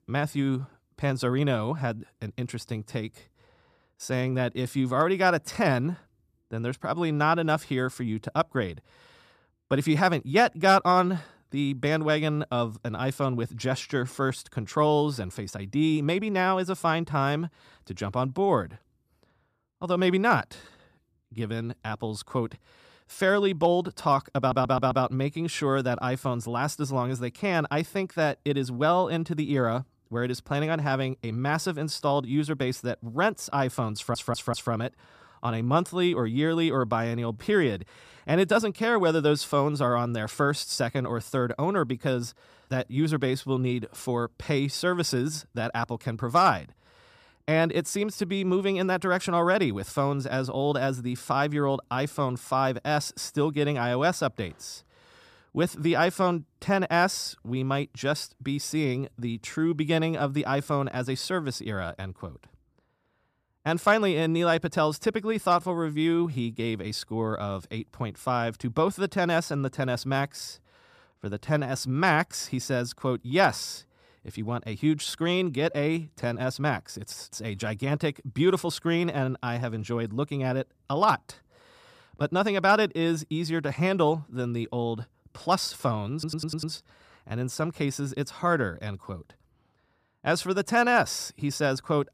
Matthew Panzarino had an interesting take saying that if you've already got a 10, then there's probably not enough here for you to upgrade. But if you haven't yet got on the bandwagon of an iPhone with gesture first controls and face ID, maybe now is a fine time to jump on board, although maybe not, given Apple's, quote, fairly bold talk about making sure that iphones last as long as they can i think that it is well into the era where it is planning on having a massive installed user base that rents iphones from it on a monthly or yearly or biennial period and it doesn't care whether those phones are on their first second or third owner because that user base will need for pay services that apple can provide and it seems to be moving in that direction already with phones as old as the five-year-old iphone 5s still getting ios updates with the iphone 10s we might just be seeing the true beginning of the iphone as a service era end quote and finally in Nilay patel's typically thoughtful review he gave a score of 8.5 to both the 10s and the 10s max for the 10s max he says quote yes if you want a huge screen get a 10s max it's, it's a gigantic beautiful screen and i have enjoyed looking at it a lot but nothing about it is easier to handle than the old plus phones and in some cases it's harder end quote as for the 10s he says quote